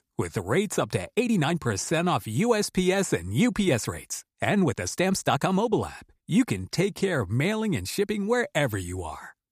with rates up to 89% off USPS and UPS rates, and with the Stamps.com mobile app. You can take care of mailing and shipping wherever you are.